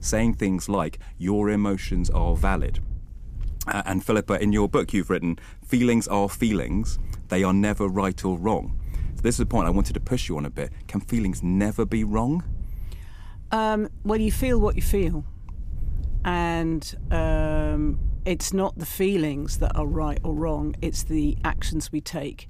saying things like your emotions are valid uh, and philippa in your book you've written feelings are feelings they are never right or wrong. so this is the point i wanted to push you on a bit. can feelings never be wrong? Um, well, you feel what you feel. and um, it's not the feelings that are right or wrong. it's the actions we take